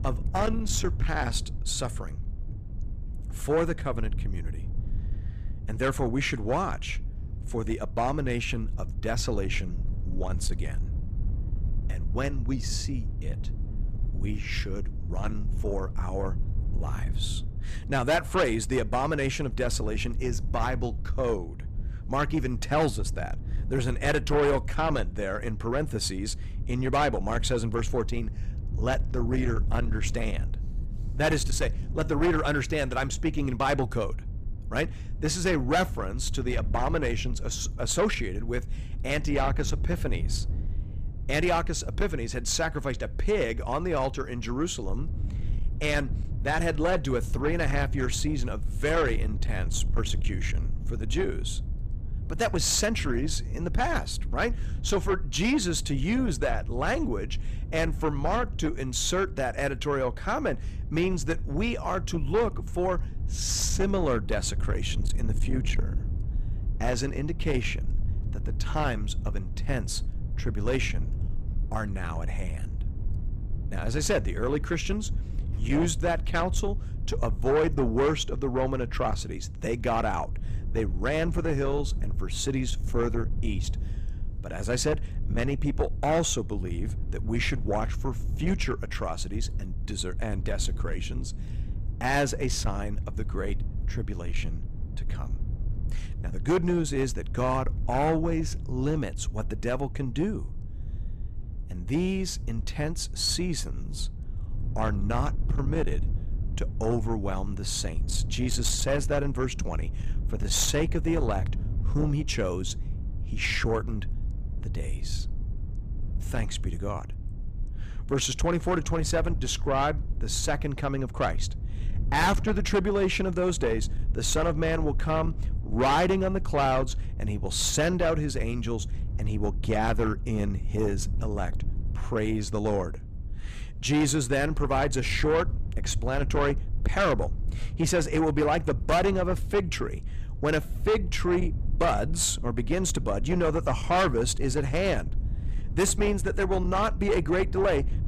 of unsurpassed suffering for the covenant community, and therefore we should watch for the abomination of desolation once again. And when we see it, we should run for our lives. Now, that phrase, the abomination of desolation, is Bible code. Mark even tells us that. There's an editorial comment there in parentheses in your Bible. Mark says in verse 14, let the reader understand. That is to say, let the reader understand that I'm speaking in Bible code, right? This is a reference to the abominations as- associated with Antiochus Epiphanes. Antiochus Epiphanes had sacrificed a pig on the altar in Jerusalem, and that had led to a three and a half year season of very intense persecution for the Jews. But that was centuries in the past, right? So for Jesus to use that language and for Mark to insert that editorial comment means that we are to look for similar desecrations in the future as an indication that the times of intense tribulation are now at hand. Now, as I said, the early Christians used that council to avoid the worst of the Roman atrocities. They got out. They ran for the hills and for cities further east. But as I said, many people also believe that we should watch for future atrocities and, deser- and desecrations as a sign of the great tribulation to come. Now, the good news is that God always limits what the devil can do. And these intense seasons are not permitted to overwhelm the saints. Jesus says that in verse 20. For the sake of the elect whom he chose, he shortened the days. Thanks be to God. Verses 24 to 27 describe the second coming of Christ. After the tribulation of those days, the Son of Man will come riding on the clouds, and he will send out his angels. And he will gather in his elect. Praise the Lord. Jesus then provides a short explanatory parable. He says, It will be like the budding of a fig tree. When a fig tree buds or begins to bud, you know that the harvest is at hand. This means that there will not be a great delay